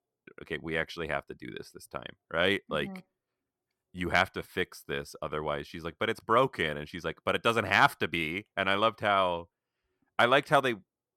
okay we actually have to do this this time right mm-hmm. like you have to fix this otherwise she's like but it's broken and she's like but it doesn't have to be and i loved how i liked how they